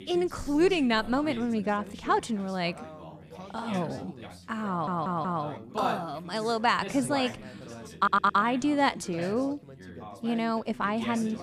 Including that moment when we got off the couch and we're like, "Oh, ow, oh, my low back." Because like, I do that too. You know, if I hadn't,